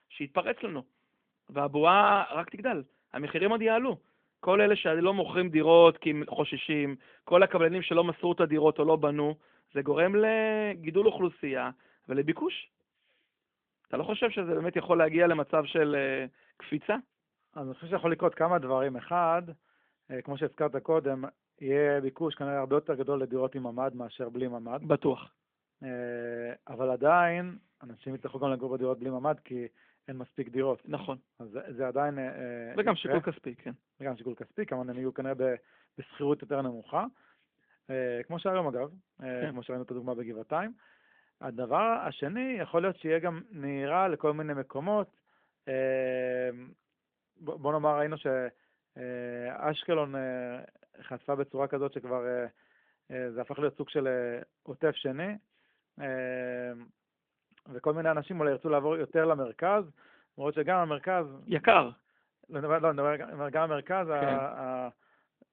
שיתפרץ לנו. והבועה רק תגדל. המחירים עוד יעלו. כל אלה שלא מוכרים דירות כי הם חוששים, כל הקבלנים שלא מסרו את הדירות או לא בנו, זה גורם לגידול אוכלוסייה ולביקוש. אתה לא חושב שזה באמת יכול להגיע למצב של uh, קפיצה? אני חושב שיכול לקרות כמה דברים. אחד, Uh, כמו שהזכרת קודם, יהיה ביקוש כנראה הרבה יותר גדול לדירות עם ממ"ד מאשר בלי ממ"ד. בטוח. Uh, אבל עדיין, אנשים יצטרכו גם לגור בדירות בלי ממ"ד כי אין מספיק דירות. נכון. אז זה, זה עדיין... Uh, וגם יתרה. שיקול כספי, כן. וגם שיקול כספי, כמובן הם יהיו כנראה בשכירות יותר נמוכה. Uh, כמו שהיום, אגב, כן. כמו שראינו את הדוגמה בגבעתיים. הדבר השני, יכול להיות שיהיה גם נהירה לכל מיני מקומות. Uh, ב, בוא נאמר, ראינו ש... אשקלון חטפה בצורה כזאת שכבר זה הפך להיות סוג של עוטף שני, וכל מיני אנשים אולי ירצו לעבור יותר למרכז, למרות שגם המרכז... יקר. לא, אני לא, מדבר גם, גם המרכז כן. ה, ה, ה,